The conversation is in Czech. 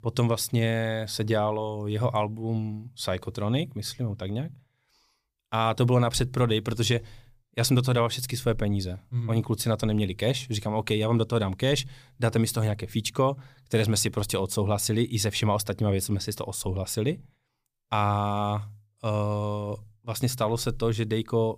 potom vlastně se dělalo jeho album Psychotronic, myslím, tak nějak. A to bylo napřed prodej, protože já jsem do toho dával všechny svoje peníze. Mm. Oni kluci na to neměli cash. Říkám OK, já vám do toho dám cash, dáte mi z toho nějaké fíčko, které jsme si prostě odsouhlasili, i se všema ostatníma věcmi jsme si to odsouhlasili. A uh, vlastně stalo se to, že Dejko